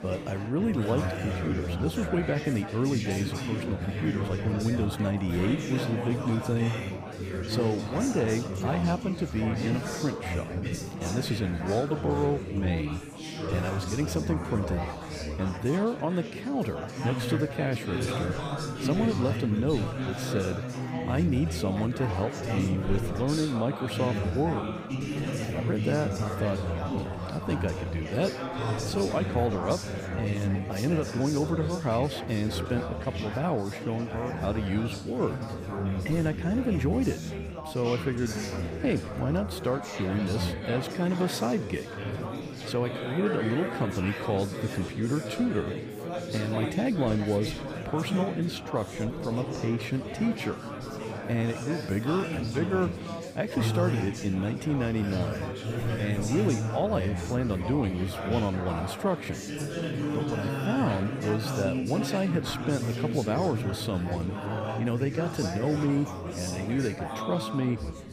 But I really liked computers. and this was way back in the early days of personal computers, like when Windows 98 was the big new thing. So one day I happened to be in a print shop. and this is in Waldeboro, Maine, and I was getting something printed. and there on the counter next to the cash register, Someone had left a note that said, I need someone to help me with learning Microsoft Word. And I read that and I thought, hmm, I think I could do that. So I called her up and I ended up going over to her house and spent a couple of hours showing her how to use Word. And I kind of enjoyed it. So I figured, hey, why not start doing this as kind of a side gig? So I created a little company called The Computer Tutor. And my tagline was, Personal instruction from a patient teacher. And it grew bigger and bigger. I actually started it in 1999, and really all I had planned on doing was one on one instruction. But what I found was that once I had spent a couple of hours with someone, you know, they got to know me and they knew they could trust me.